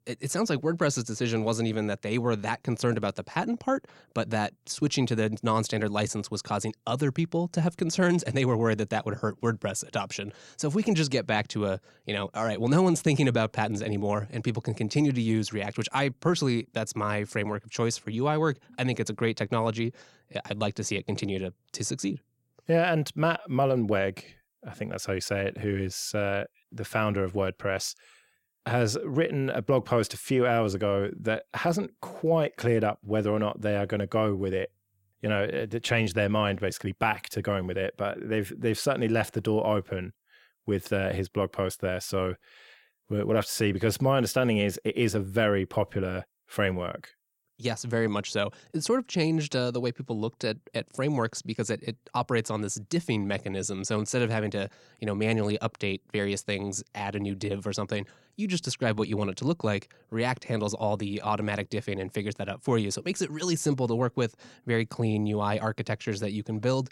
it, it sounds like WordPress's decision wasn't even that they were that concerned about the patent part, but that switching to the non standard license was causing other people to have concerns, and they were worried that that would hurt WordPress adoption. So if we can just get back to a, you know, all right, well, no one's thinking about patents anymore, and people can continue to use React, which I personally, that's my framework of choice for UI work. I think it's a great technology. I'd like to see it continue to, to succeed. Yeah, and Matt Mullenweg. I think that's how you say it. Who is uh, the founder of WordPress? Has written a blog post a few hours ago that hasn't quite cleared up whether or not they are going to go with it. You know, to change their mind, basically, back to going with it. But they've they've certainly left the door open with uh, his blog post there. So we'll have to see because my understanding is it is a very popular framework. Yes, very much so. It sort of changed uh, the way people looked at, at frameworks because it, it operates on this diffing mechanism. So instead of having to, you know, manually update various things, add a new div or something, you just describe what you want it to look like. React handles all the automatic diffing and figures that out for you. So it makes it really simple to work with very clean UI architectures that you can build.